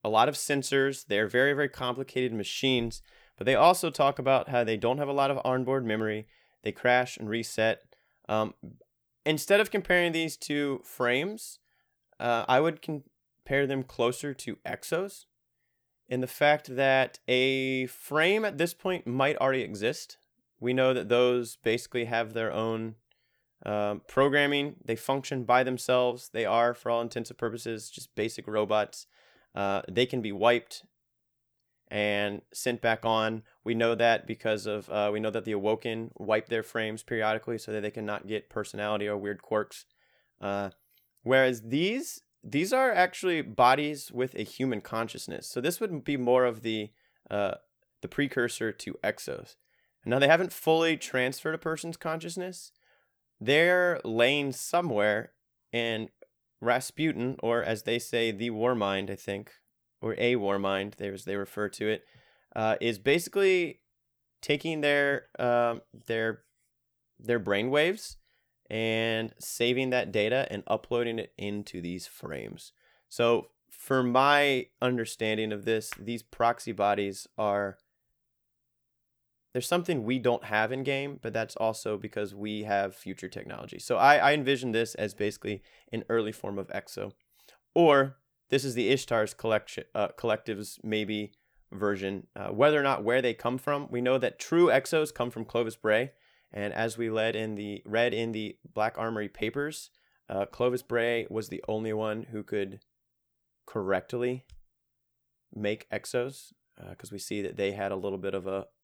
a lot of sensors they're very very complicated machines but they also talk about how they don't have a lot of onboard memory they crash and reset um, instead of comparing these two frames uh, i would compare them closer to exos in the fact that a frame at this point might already exist we know that those basically have their own uh, Programming—they function by themselves. They are, for all intents and purposes, just basic robots. Uh, they can be wiped and sent back on. We know that because of—we uh, know that the Awoken wipe their frames periodically so that they cannot get personality or weird quirks. Uh, whereas these—these these are actually bodies with a human consciousness. So this would be more of the—the uh, the precursor to Exos. Now they haven't fully transferred a person's consciousness. They're laying somewhere, and Rasputin, or as they say, the war mind, I think, or a war mind, they, as they refer to it, uh, is basically taking their, uh, their, their brainwaves and saving that data and uploading it into these frames. So, for my understanding of this, these proxy bodies are. There's something we don't have in game, but that's also because we have future technology. So I, I envision this as basically an early form of exo, or this is the Ishtar's collection, uh, collectives maybe version. Uh, whether or not where they come from, we know that true exos come from Clovis Bray, and as we led in the read in the Black Armory papers, uh, Clovis Bray was the only one who could correctly make exos because uh, we see that they had a little bit of a,